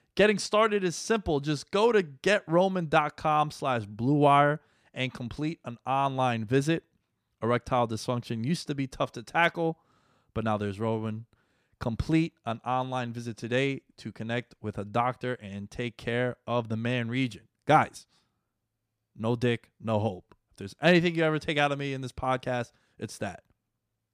Getting started is simple. Just go to GetRoman.com slash BlueWire and complete an online visit. Erectile dysfunction used to be tough to tackle, but now there's Roman. Complete an online visit today to connect with a doctor and take care of the man region. Guys, no dick, no hope. If there's anything you ever take out of me in this podcast, it's that.